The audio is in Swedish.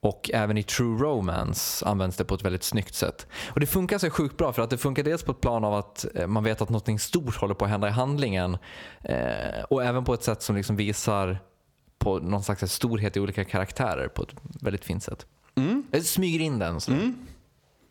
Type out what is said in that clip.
Och även i True Romance används det på ett väldigt snyggt sätt. Och det funkar så sjukt bra för att det funkar dels på ett plan av att man vet att något stort håller på att hända i handlingen. Och även på ett sätt som liksom visar på någon slags storhet i olika karaktärer på ett väldigt fint sätt. Mm. Jag smyger in den. Mm.